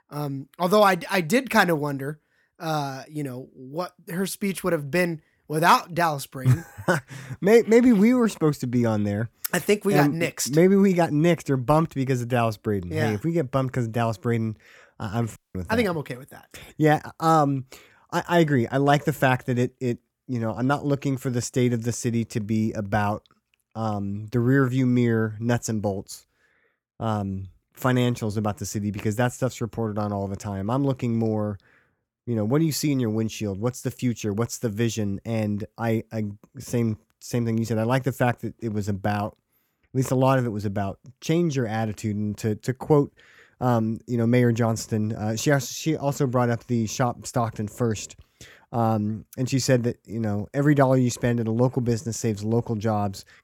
although I, I did kind of wonder, uh, you know, what her speech would have been without Dallas Braden. maybe we were supposed to be on there. I think we and got nixed. Maybe we got nixed or bumped because of Dallas Braden. Yeah. Hey, if we get bumped because of Dallas Braden, uh, I'm fine with I that. I think I'm okay with that. Yeah. Um, I, I agree. I like the fact that it, it you know, I'm not looking for the state of the city to be about um the rearview mirror, nuts and bolts, um, financials about the city, because that stuff's reported on all the time. I'm looking more. You know what do you see in your windshield? What's the future? What's the vision? And I, I same same thing you said. I like the fact that it was about at least a lot of it was about change your attitude and to to quote um, you know Mayor Johnston uh, she she also brought up the shop Stockton first um, and she said that you know every dollar you spend at a local business saves local jobs,